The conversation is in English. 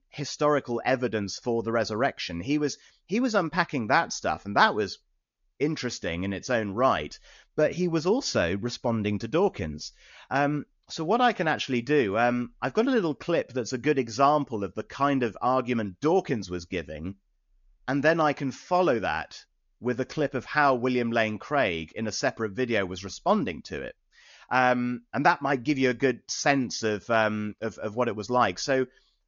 historical evidence for the resurrection, he was he was unpacking that stuff, and that was interesting in its own right. But he was also responding to Dawkins. Um, so what I can actually do, um, I've got a little clip that's a good example of the kind of argument Dawkins was giving, and then I can follow that with a clip of how William Lane Craig, in a separate video, was responding to it, um, and that might give you a good sense of um, of, of what it was like. So.